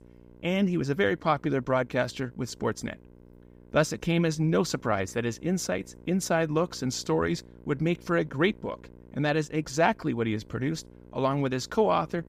and he was a very popular broadcaster with Sportsnet. Thus, it came as no surprise that his insights, inside looks, and stories would make for a great book. And that is exactly what he has produced, along with his co author,